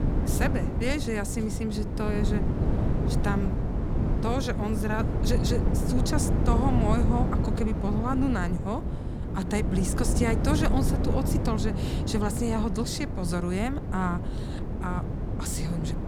sebe, vieš, že ja si myslím, že to je, že, že tam to, že, on zra, že že súčasť toho môjho, ako keby pohľadu na ňo, a tej blízkosti aj to, že on sa tu ocitol, že, že vlastne ja ho dlhšie pozorujem a, a, a si hovorím, že